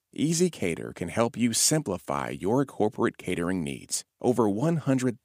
Easy Cater can help you simplify your corporate catering needs. Over